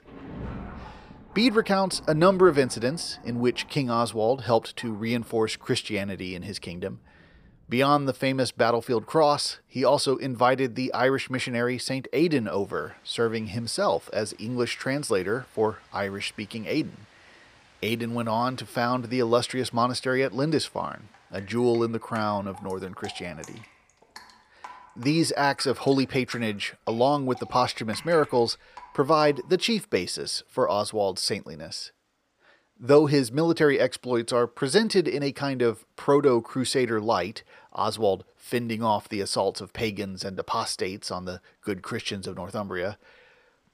Bede recounts a number of incidents in which King Oswald helped to reinforce Christianity in his kingdom. Beyond the famous battlefield cross, he also invited the Irish missionary St. Aidan over, serving himself as English translator for Irish speaking Aidan. Aidan went on to found the illustrious monastery at Lindisfarne, a jewel in the crown of Northern Christianity. These acts of holy patronage, along with the posthumous miracles, provide the chief basis for Oswald's saintliness. Though his military exploits are presented in a kind of proto crusader light, Oswald fending off the assaults of pagans and apostates on the good Christians of Northumbria,